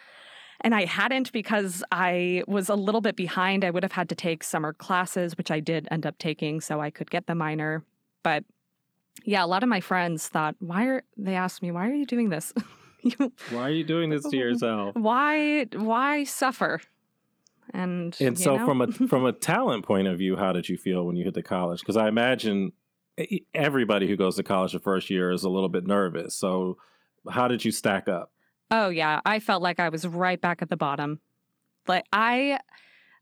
and i hadn't because i was a little bit behind i would have had to take summer classes which i did end up taking so i could get the minor but yeah a lot of my friends thought why are they asked me why are you doing this why are you doing this to yourself why why suffer and and so know? from a, from a talent point of view how did you feel when you hit the college because i imagine everybody who goes to college the first year is a little bit nervous. so how did you stack up? Oh, yeah. I felt like I was right back at the bottom like I